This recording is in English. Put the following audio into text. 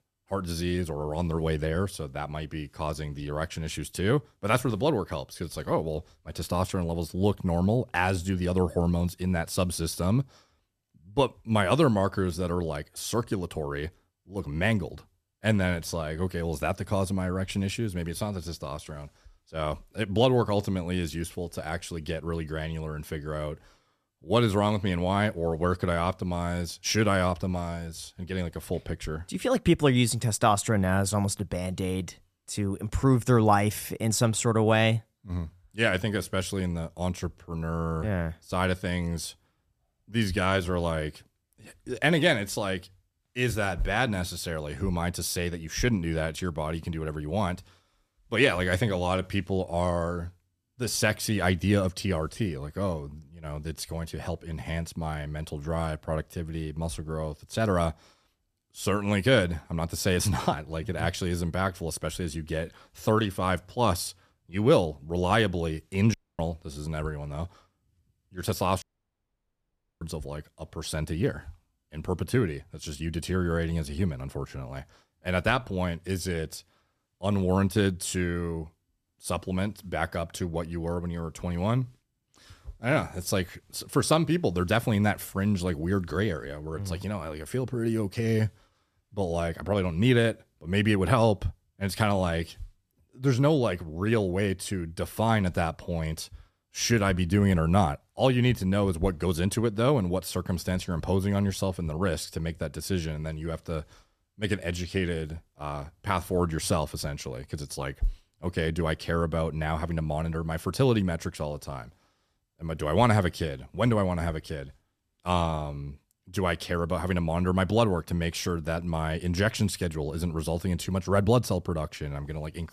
heart disease or are on their way there, so that might be causing the erection issues too. But that's where the blood work helps cuz it's like, "Oh, well, my testosterone levels look normal, as do the other hormones in that subsystem, but my other markers that are like circulatory look mangled." And then it's like, "Okay, well, is that the cause of my erection issues? Maybe it's not the testosterone." so it, blood work ultimately is useful to actually get really granular and figure out what is wrong with me and why or where could i optimize should i optimize and getting like a full picture do you feel like people are using testosterone now as almost a band-aid to improve their life in some sort of way mm-hmm. yeah i think especially in the entrepreneur yeah. side of things these guys are like and again it's like is that bad necessarily who am i to say that you shouldn't do that to your body you can do whatever you want but yeah, like I think a lot of people are the sexy idea of TRT, like, oh, you know, that's going to help enhance my mental drive, productivity, muscle growth, etc. Certainly could. I'm not to say it's not. Like it actually is impactful, especially as you get 35 plus. You will reliably, in general, this isn't everyone though, your testosterone upwards of like a percent a year in perpetuity. That's just you deteriorating as a human, unfortunately. And at that point, is it unwarranted to supplement back up to what you were when you were 21. Yeah, it's like for some people they're definitely in that fringe like weird gray area where it's mm. like, you know, I like I feel pretty okay, but like I probably don't need it, but maybe it would help. And it's kind of like there's no like real way to define at that point should I be doing it or not. All you need to know is what goes into it though and what circumstance you're imposing on yourself and the risk to make that decision and then you have to Make an educated uh, path forward yourself, essentially, because it's like, okay, do I care about now having to monitor my fertility metrics all the time? Am I, do I want to have a kid? When do I want to have a kid? Um, do I care about having to monitor my blood work to make sure that my injection schedule isn't resulting in too much red blood cell production? I'm going to like